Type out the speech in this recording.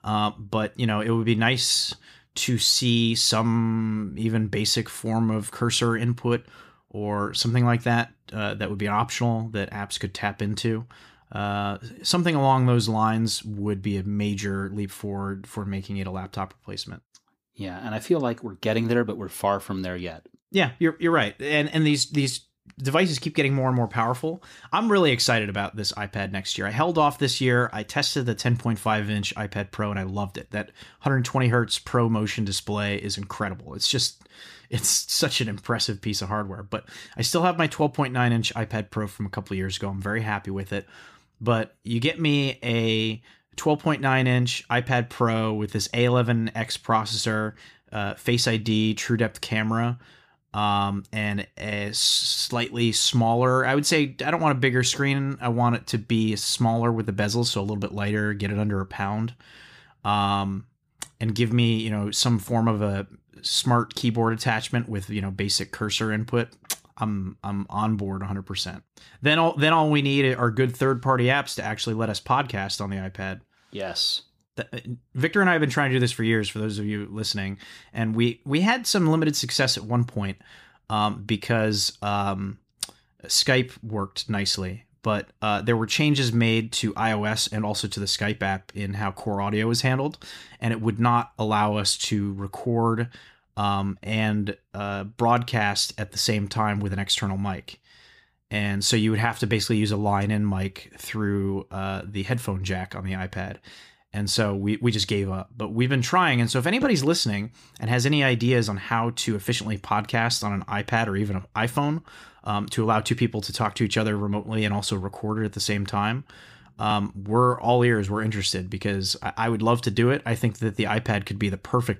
Uh, but you know, it would be nice to see some even basic form of cursor input or something like that. Uh, that would be optional that apps could tap into. Uh, something along those lines would be a major leap forward for making it a laptop replacement. Yeah, and I feel like we're getting there, but we're far from there yet. Yeah, you're you're right. And and these these devices keep getting more and more powerful i'm really excited about this ipad next year i held off this year i tested the 10.5 inch ipad pro and i loved it that 120 hertz pro motion display is incredible it's just it's such an impressive piece of hardware but i still have my 12.9 inch ipad pro from a couple years ago i'm very happy with it but you get me a 12.9 inch ipad pro with this a11x processor uh, face id true depth camera um and a slightly smaller i would say I don't want a bigger screen I want it to be smaller with the bezel so a little bit lighter get it under a pound um and give me you know some form of a smart keyboard attachment with you know basic cursor input I'm I'm on board 100% then all then all we need are good third party apps to actually let us podcast on the iPad yes Victor and I have been trying to do this for years, for those of you listening. And we, we had some limited success at one point um, because um, Skype worked nicely. But uh, there were changes made to iOS and also to the Skype app in how core audio was handled. And it would not allow us to record um, and uh, broadcast at the same time with an external mic. And so you would have to basically use a line in mic through uh, the headphone jack on the iPad. And so we, we just gave up, but we've been trying. And so, if anybody's listening and has any ideas on how to efficiently podcast on an iPad or even an iPhone um, to allow two people to talk to each other remotely and also record it at the same time. Um, we're all ears. We're interested because I, I would love to do it. I think that the iPad could be the